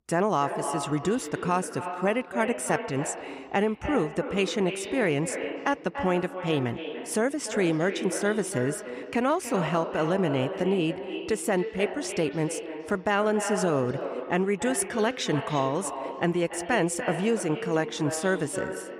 dental offices reduce the cost of credit card acceptance and improve the patient experience at the point of payment. Service Tree Merchant Services can also help eliminate the need to send paper statements for balances owed and reduce collection calls and the expense of using collection services.